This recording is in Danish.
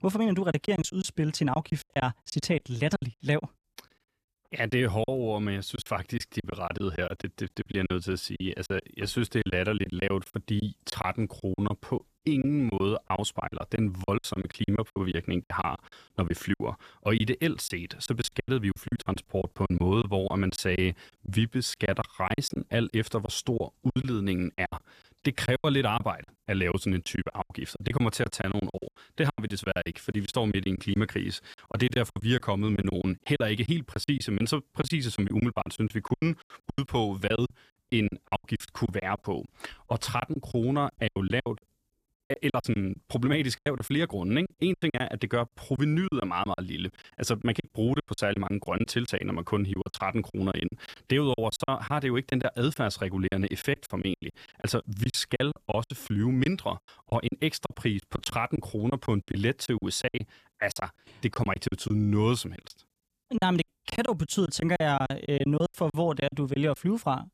Hvorfor mener du, at regeringsudspil til en afgift er, citat, latterligt lav? Ja, det er hårde ord, men jeg synes faktisk, de er berettiget her, og det, det, det bliver jeg nødt til at sige. Altså, jeg synes, det er latterligt lavt, fordi 13 kroner på ingen måde afspejler den voldsomme klimapåvirkning, det har, når vi flyver. Og ideelt set, så beskattede vi jo flytransport på en måde, hvor man sagde, vi beskatter rejsen alt efter, hvor stor udledningen er. Det kræver lidt arbejde at lave sådan en type afgift, og det kommer til at tage nogle år. Det har vi desværre ikke, fordi vi står midt i en klimakrise, og det er derfor, vi er kommet med nogen, heller ikke helt præcise, men så præcise, som vi umiddelbart synes, vi kunne bud på, hvad en afgift kunne være på. Og 13 kroner er jo lavt eller sådan problematisk lavt af flere grunde. Ikke? En ting er, at det gør, at er meget, meget lille. Altså, man kan ikke bruge det på særlig mange grønne tiltag, når man kun hiver 13 kroner ind. Derudover så har det jo ikke den der adfærdsregulerende effekt formentlig. Altså, vi skal også flyve mindre, og en ekstra pris på 13 kroner på en billet til USA, altså, det kommer ikke til at betyde noget som helst. Nej, men det kan dog betyde, tænker jeg, noget for, hvor det er, du vælger at flyve fra.